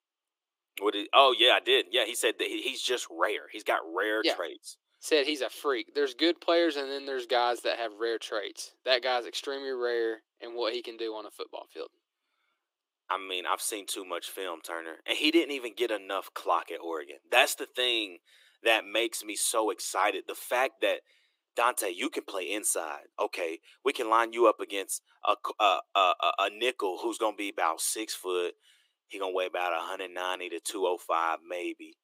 Would it, oh yeah, I did. Yeah, he said that he, he's just rare. He's got rare yeah. traits. Said he's a freak. There's good players, and then there's guys that have rare traits. That guy's extremely rare, and what he can do on a football field. I mean, I've seen too much film Turner, and he didn't even get enough clock at Oregon. That's the thing that makes me so excited. The fact that Dante, you can play inside. Okay, we can line you up against a a a, a nickel who's gonna be about six foot. He's gonna weigh about 190 to 205, maybe.